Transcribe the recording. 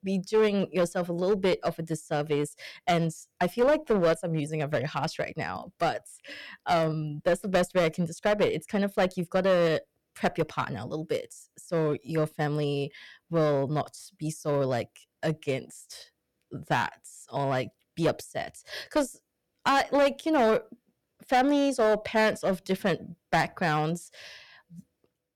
be doing yourself a little bit of a disservice and I feel like the words I'm using are very harsh right now but um that's the best way I can describe it it's kind of like you've got to prep your partner a little bit so your family will not be so like against that or like be upset cuz i like you know Families or parents of different backgrounds